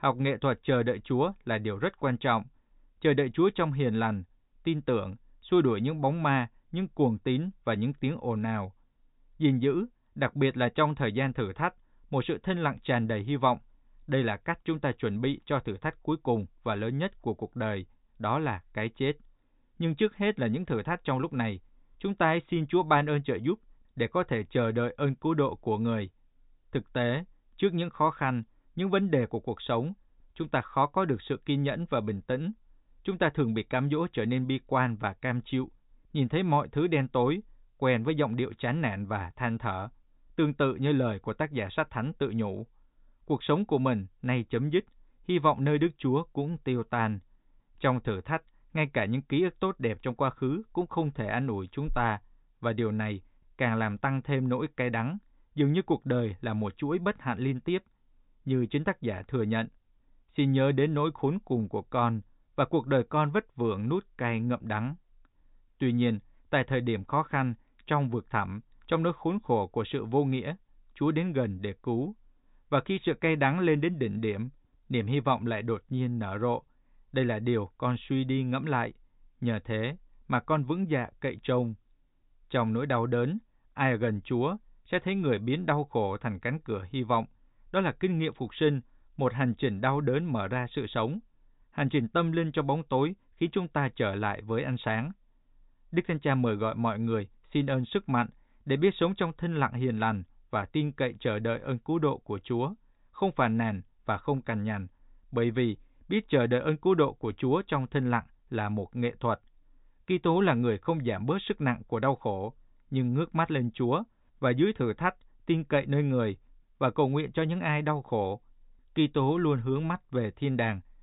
học nghệ thuật chờ đợi Chúa là điều rất quan trọng. Chờ đợi Chúa trong hiền lành, tin tưởng, xua đuổi những bóng ma, những cuồng tín và những tiếng ồn ào. gìn giữ, đặc biệt là trong thời gian thử thách, một sự thân lặng tràn đầy hy vọng. Đây là cách chúng ta chuẩn bị cho thử thách cuối cùng và lớn nhất của cuộc đời, đó là cái chết. Nhưng trước hết là những thử thách trong lúc này, chúng ta hãy xin Chúa ban ơn trợ giúp để có thể chờ đợi ơn cứu độ của người. Thực tế, trước những khó khăn, những vấn đề của cuộc sống, chúng ta khó có được sự kiên nhẫn và bình tĩnh chúng ta thường bị cám dỗ trở nên bi quan và cam chịu, nhìn thấy mọi thứ đen tối, quen với giọng điệu chán nản và than thở, tương tự như lời của tác giả sách thánh tự nhủ. Cuộc sống của mình nay chấm dứt, hy vọng nơi Đức Chúa cũng tiêu tan. Trong thử thách, ngay cả những ký ức tốt đẹp trong quá khứ cũng không thể an ủi chúng ta, và điều này càng làm tăng thêm nỗi cay đắng, dường như cuộc đời là một chuỗi bất hạn liên tiếp. Như chính tác giả thừa nhận, xin nhớ đến nỗi khốn cùng của con, và cuộc đời con vất vưởng nút cay ngậm đắng. tuy nhiên, tại thời điểm khó khăn, trong vực thẳm, trong nỗi khốn khổ của sự vô nghĩa, Chúa đến gần để cứu. và khi sự cay đắng lên đến đỉnh điểm, niềm hy vọng lại đột nhiên nở rộ. đây là điều con suy đi ngẫm lại. nhờ thế mà con vững dạ cậy trông. trong nỗi đau đớn, ai ở gần Chúa sẽ thấy người biến đau khổ thành cánh cửa hy vọng. đó là kinh nghiệm phục sinh, một hành trình đau đớn mở ra sự sống hành trình tâm linh cho bóng tối khi chúng ta trở lại với ánh sáng. Đức Thanh Cha mời gọi mọi người xin ơn sức mạnh để biết sống trong thân lặng hiền lành và tin cậy chờ đợi ơn cứu độ của Chúa, không phàn nàn và không cằn nhằn, bởi vì biết chờ đợi ơn cứu độ của Chúa trong thân lặng là một nghệ thuật. Kỳ tố là người không giảm bớt sức nặng của đau khổ, nhưng ngước mắt lên Chúa và dưới thử thách tin cậy nơi người và cầu nguyện cho những ai đau khổ. Kỳ tố luôn hướng mắt về thiên đàng